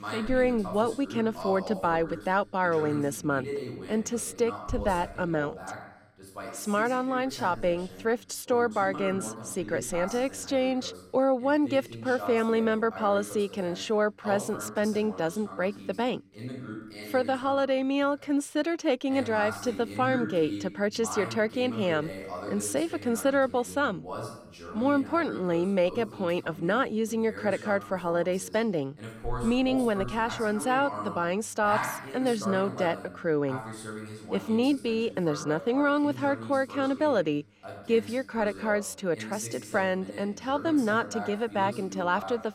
figuring what we can afford to buy without borrowing this month, and to stick to that amount. Smart online shopping, thrift store bargains, secret Santa exchange, or a one gift per family member policy can ensure present spending doesn't break the bank. For the holiday meal, consider taking a drive to the farm gate to purchase your turkey and ham and save a considerable sum. More importantly, make a point of not using your credit card for holiday spending, meaning when the cash runs out, the buying stops and there's no debt accruing. If need be, and there's nothing wrong with hardcore accountability, give your credit cards to a trusted friend and tell them not to give it back until after the